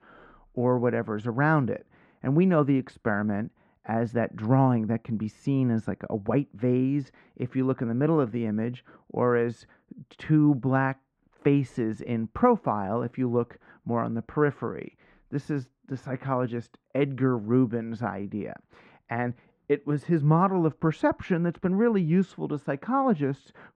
or whatever's around it. And we know the experiment as that drawing that can be seen as like a white vase if you look in the middle of the image, or as two black faces in profile if you look more on the periphery. This is the psychologist Edgar Rubin's idea. And it was his model of perception that's been really useful to psychologists